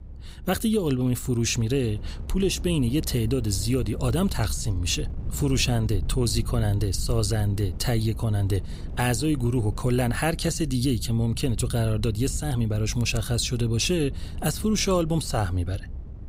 وقتی یه آلبوم فروش میره پولش بین یه تعداد زیادی آدم تقسیم میشه. فروشنده، توضیح کننده، سازنده، تهیه کننده، اعضای گروه و کلا هر کس ای که ممکنه تو قرارداد یه سهمی براش مشخص شده باشه، از فروش آلبوم سهم بره.